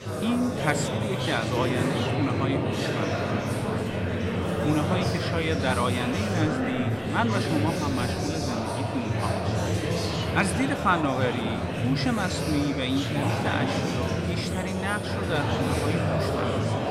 این تصویر یکی از آینده خونه های هوشمند وجود داره. خونه هایی که شاید در آینده نزدیک من و شما هم مشغول زندگی تو اونها باشیم. از دید فناوری، هوش مصنوعی و اینترنت اشیا بیشترین نقش رو در خونه های هوشمند بازی